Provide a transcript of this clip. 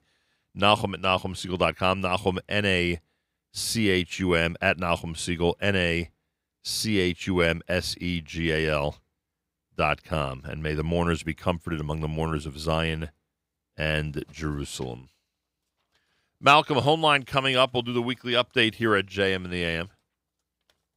Nahum at NahumSegal.com. Nahum, N A C H U M, at N-A-C-H-U-M-S-E-G-A-L.com. And may the mourners be comforted among the mourners of Zion and Jerusalem. Malcolm, a home line coming up. We'll do the weekly update here at JM in the AM.